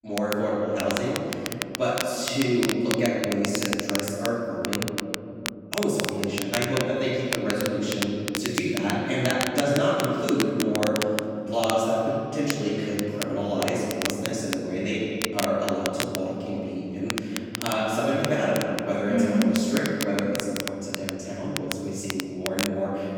more affordable housing but to look at ways to address our growing homeless population i hope that they keep their resolution to do that and that does not include more laws that potentially could criminalize homelessness and where they are allowed to walk and be in uh, southern Nevada, whether it's mm. on the strip, whether it's in parts of downtown, which we've seen more and more